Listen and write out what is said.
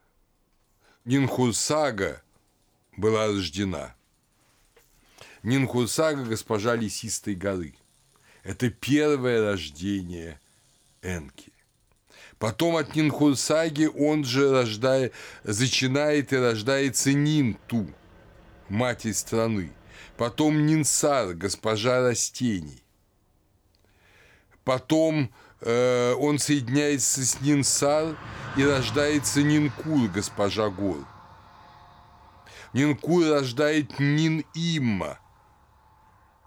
Нинхурсага, была рождена Нинхурсага, госпожа Лисистой Горы. Это первое рождение Энки. Потом от Нинхурсаги он же рождает, зачинает и рождается Нинту, матерь страны, потом Нинсар, госпожа растений. Потом э, он соединяется с Нинсар и рождается Нинкур, госпожа гор. Нинку рождает Нин им.